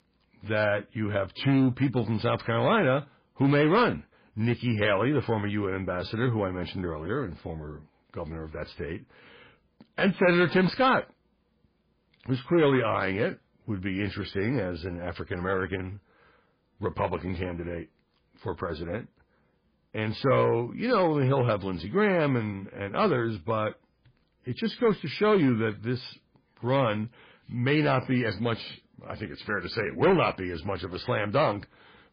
that you have two people from south carolina who may run, nikki haley, the former un ambassador who i mentioned earlier, and former governor of that state, and senator tim scott, who's clearly eyeing it. Would be interesting as an African American Republican candidate for president. And so, you know, I mean, he'll have Lindsey Graham and, and others, but it just goes to show you that this run may not be as much. I think it's fair to say it will not be as much of a slam dunk